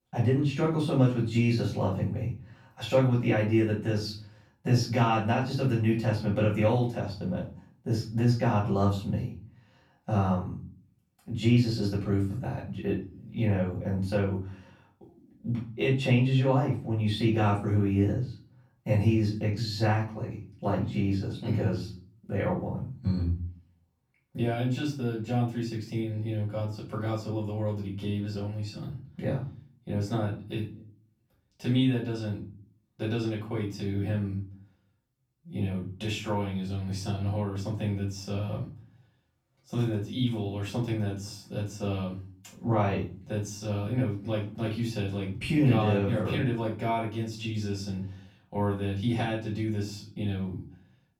I didn't struggle so much with Jesus loving me; I struggled with the idea that this this God, not just of the New Testament, but of the Old Testament, this this God loves me. Um, Jesus is the proof of that, it, you know, and so. It changes your life when you see God for who He is, and he's exactly like Jesus because mm-hmm. they are one, mm-hmm. yeah, and just the john three sixteen you know god's so, for God so loved the world that he gave his only son, yeah, you know it's not it to me that doesn't that doesn't equate to him you know destroying his only son or something that's um uh, something that's evil or something that's that's uh Right, that's uh you know like like you said, like punitive God, you know, or, punitive like God against jesus and or that he had to do this you know